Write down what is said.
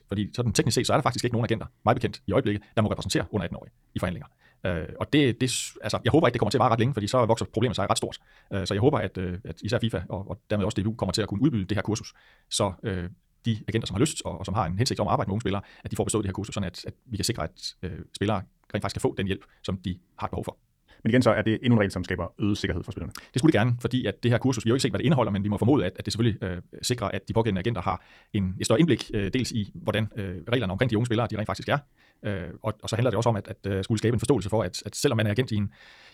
Fordi sådan teknisk set, så er der faktisk ikke nogen agenter meget bekendt i øjeblikket, der må repræsentere under 18-årige i forhandlinger. Uh, og det, det, altså, jeg håber ikke, det kommer til at vare ret længe, fordi så vokser problemet sig ret stort. Uh, så jeg håber, at, uh, at især FIFA og, og dermed også DBU kommer til at kunne udbyde det her kursus, så uh, de agenter, som har lyst og, og som har en hensigt om at arbejde med unge spillere, at de får bestået det her kursus, sådan at, at vi kan sikre, at uh, spillere rent faktisk kan få den hjælp, som de har et behov for. Men igen, så er det endnu en regel, som skaber øget sikkerhed for spillerne. Det skulle det gerne, fordi at det her kursus, vi har jo ikke set, hvad det indeholder, men vi må formode, at at det selvfølgelig øh, sikrer, at de pågældende agenter har en, et større indblik, øh, dels i, hvordan øh, reglerne omkring de unge spillere de rent faktisk er. Uh, og, og så handler det også om at, at uh, skulle skabe en forståelse for at, at selvom man er agent i en,